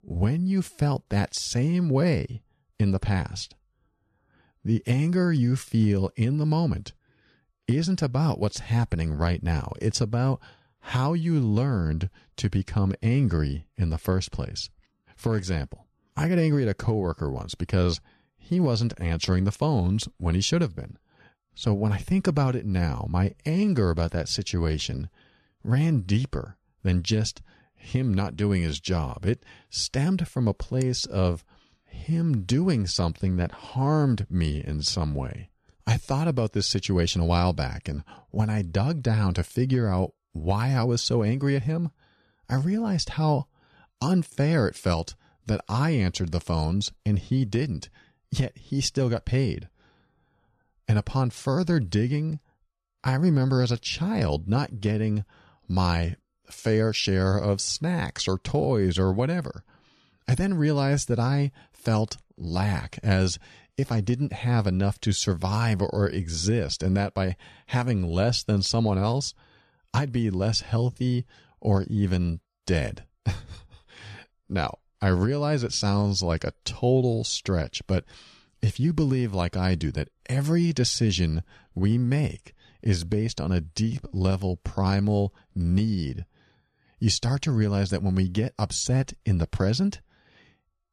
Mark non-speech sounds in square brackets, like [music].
when you felt that same way in the past. The anger you feel in the moment isn't about what's happening right now. It's about how you learned to become angry in the first place. For example, I got angry at a coworker once because he wasn't answering the phones when he should have been. So when I think about it now, my anger about that situation ran deeper than just him not doing his job. It stemmed from a place of him doing something that harmed me in some way. I thought about this situation a while back, and when I dug down to figure out why I was so angry at him, I realized how unfair it felt that I answered the phones and he didn't. Yet he still got paid. And upon further digging, I remember as a child not getting my fair share of snacks or toys or whatever. I then realized that I felt lack as if I didn't have enough to survive or exist, and that by having less than someone else, I'd be less healthy or even dead. [laughs] now, I realize it sounds like a total stretch, but if you believe like I do that every decision we make is based on a deep level primal need, you start to realize that when we get upset in the present,